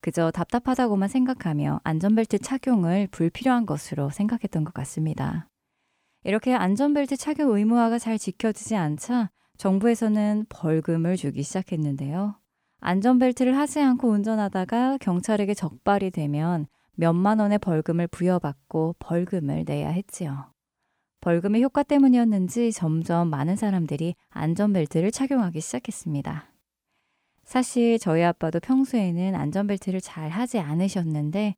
그저 답답하다고만 생각하며 안전벨트 착용을 불필요한 것으로 생각했던 것 같습니다. 이렇게 안전벨트 착용 의무화가 잘 지켜지지 않자 정부에서는 벌금을 주기 시작했는데요. 안전벨트를 하지 않고 운전하다가 경찰에게 적발이 되면 몇만 원의 벌금을 부여받고 벌금을 내야 했지요. 벌금의 효과 때문이었는지 점점 많은 사람들이 안전벨트를 착용하기 시작했습니다. 사실 저희 아빠도 평소에는 안전벨트를 잘 하지 않으셨는데